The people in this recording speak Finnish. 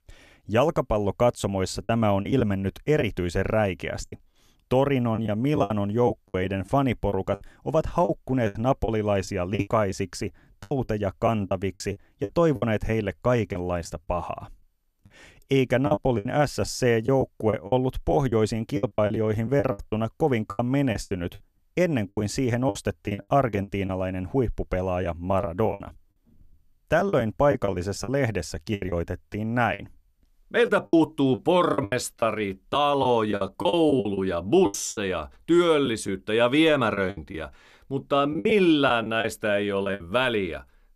Jalkapallokatsomoissa tämä on ilmennyt erityisen räikeästi. Torinon ja Milanon joukkueiden faniporukat ovat haukkuneet napolilaisia likaisiksi, tauteja kantaviksi ja toivoneet heille kaikenlaista pahaa. Eikä Napolin SSC-joukkue ollut pohjoisiin kilpailijoihin verrattuna kovinkaan menestynyt, ennen kuin siihen ostettiin argentiinalainen huippupelaaja Maradona. Tällöin paikallisessa lehdessä kirjoitettiin näin. Meiltä puuttuu pormestari, taloja, kouluja, busseja, työllisyyttä ja viemäröintiä, mutta millään näistä ei ole väliä,